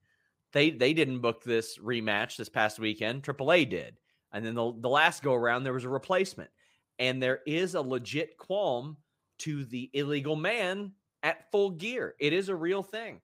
they they didn't book this rematch this past weekend. AAA did, and then the, the last go around there was a replacement, and there is a legit qualm to the illegal man at full gear. It is a real thing.